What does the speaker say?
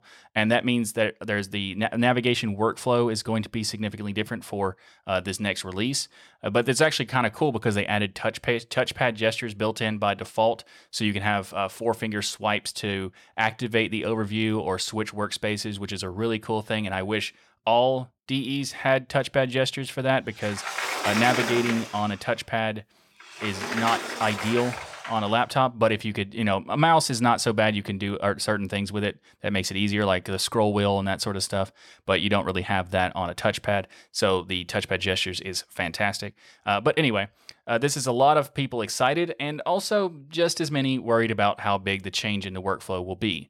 and that means that there's the na- navigation workflow is going to be significantly different for uh, this next release. Uh, but it's actually kind of cool because they added touch pa- touchpad gestures built in by default. So, you can have uh, four finger swipes to activate the overview or switch workspaces, which is a really cool thing. And I wish all DEs had touchpad gestures for that because uh, navigating on a touchpad is not ideal on a laptop. But if you could, you know, a mouse is not so bad. You can do certain things with it that makes it easier, like the scroll wheel and that sort of stuff. But you don't really have that on a touchpad. So, the touchpad gestures is fantastic. Uh, but anyway. Uh, this is a lot of people excited and also just as many worried about how big the change in the workflow will be.